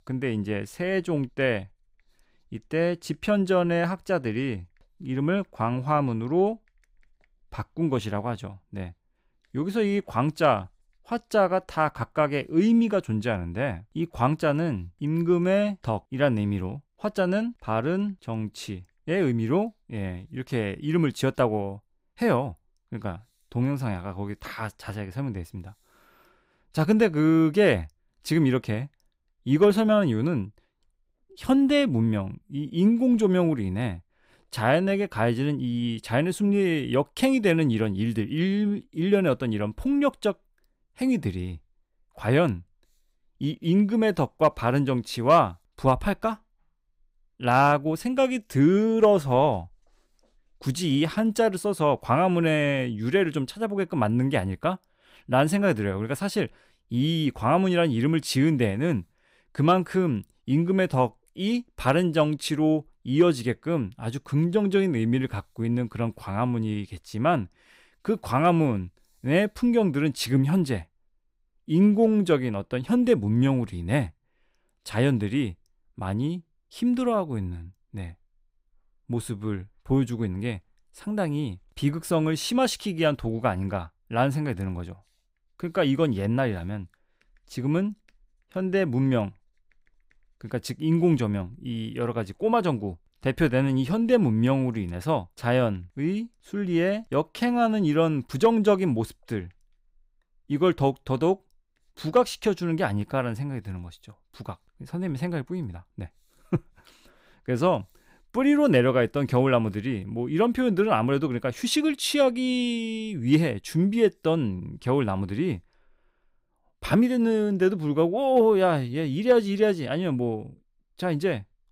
근데 이제 세종 때 이때 집현전의 학자들이 이름을 광화문으로 바꾼 것이라고 하죠. 네. 여기서 이 광자, 화자가 다 각각의 의미가 존재하는데 이 광자는 임금의 덕이라는 의미로, 화자는 바른 정치의 의미로 예, 이렇게 이름을 지었다고 해요. 그러니까. 동영상에 아 거기 다 자세하게 설명돼 있습니다. 자, 근데 그게 지금 이렇게 이걸 설명하는 이유는 현대 문명, 이 인공 조명으로 인해 자연에게 가해지는 이 자연의 순리에 역행이 되는 이런 일들 일, 일련의 어떤 이런 폭력적 행위들이 과연 이 임금의 덕과 바른 정치와 부합할까? 라고 생각이 들어서. 굳이 이 한자를 써서 광화문의 유래를 좀 찾아보게끔 맞는 게 아닐까라는 생각이 들어요. 우리가 그러니까 사실 이 광화문이라는 이름을 지은 데에는 그만큼 임금의 덕이 바른 정치로 이어지게끔 아주 긍정적인 의미를 갖고 있는 그런 광화문이겠지만 그 광화문의 풍경들은 지금 현재 인공적인 어떤 현대 문명으로 인해 자연들이 많이 힘들어하고 있는 네, 모습을 보여주고 있는 게 상당히 비극성을 심화시키기 위한 도구가 아닌가라는 생각이 드는 거죠. 그러니까 이건 옛날이라면 지금은 현대 문명, 그러니까 즉 인공조명, 이 여러 가지 꼬마전구, 대표되는 이 현대 문명으로 인해서 자연의 순리에 역행하는 이런 부정적인 모습들, 이걸 더욱 더더욱 부각시켜주는 게 아닐까라는 생각이 드는 것이죠. 부각. 선생님의 생각이 뿐입니다. 네. 그래서, 뿌리로 내려가 있던 겨울나무들이 뭐 이런 표현들은 아무래도 그러니까 휴식을 취하기 위해 준비했던 겨울나무들이 밤이 됐는데도 불구하고 어야얘이해야지이해야지 야, 이래야지. 아니면 뭐자 이제